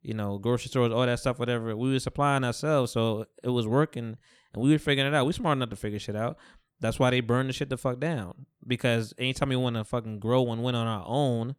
you know, grocery stores, all that stuff, whatever. We were supplying ourselves so it was working and we were figuring it out. We were smart enough to figure shit out. That's why they burned the shit the fuck down. Because anytime we wanna fucking grow one win on our own.